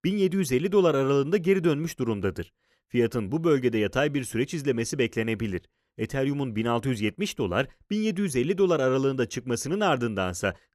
1750 dolar aralığında geri dönmüş durumdadır. Fiyatın bu bölgede yatay bir süreç izlemesi beklenebilir. Ethereum'un 1670 dolar 1750 dolar aralığında çıkmasının ardındansa